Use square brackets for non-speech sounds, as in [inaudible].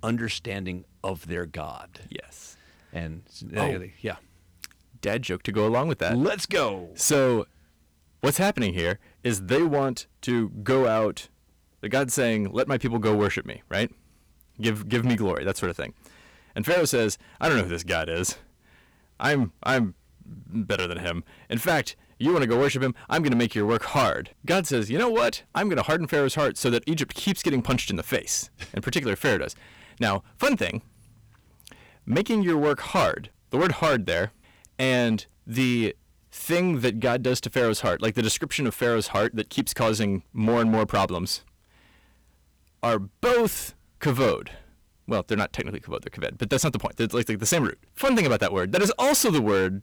understanding of their god. Yes. And uh, oh. yeah. Dad joke to go along with that. Let's go. So, what's happening here is they want to go out. The God's saying, Let my people go worship me, right? Give, give me glory, that sort of thing. And Pharaoh says, I don't know who this God is. I'm, I'm better than him. In fact, you want to go worship him? I'm going to make your work hard. God says, You know what? I'm going to harden Pharaoh's heart so that Egypt keeps getting punched in the face. [laughs] in particular, Pharaoh does. Now, fun thing making your work hard, the word hard there, and the thing that God does to Pharaoh's heart, like the description of Pharaoh's heart that keeps causing more and more problems, are both kavod. Well, they're not technically kavod; they're kaved, but that's not the point. It's like the same root. Fun thing about that word: that is also the word